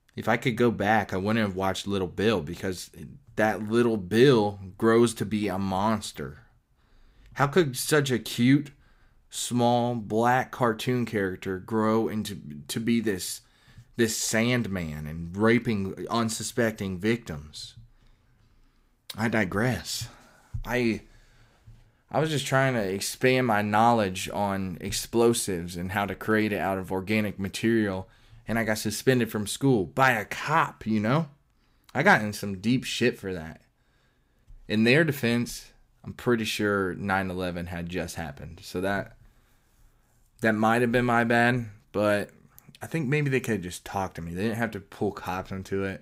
if I could go back, I wouldn't have watched Little Bill because that little bill grows to be a monster. How could such a cute small black cartoon character grow into to be this this sandman and raping unsuspecting victims? I digress. I I was just trying to expand my knowledge on explosives and how to create it out of organic material. And I got suspended from school by a cop, you know? I got in some deep shit for that. In their defense, I'm pretty sure 9-11 had just happened. So that that might have been my bad. But I think maybe they could have just talked to me. They didn't have to pull cops into it.